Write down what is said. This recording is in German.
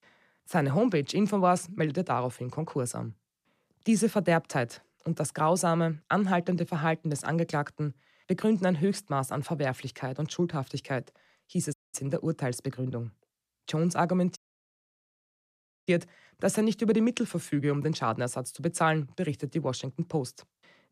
Seine Homepage Infowars meldete daraufhin Konkurs an. Diese Verderbtheit und das grausame, anhaltende Verhalten des Angeklagten begründen ein Höchstmaß an Verwerflichkeit und Schuldhaftigkeit, hieß es in der Urteilsbegründung. Jones argumentiert, dass er nicht über die Mittel verfüge, um den Schadenersatz zu bezahlen, berichtet die Washington Post.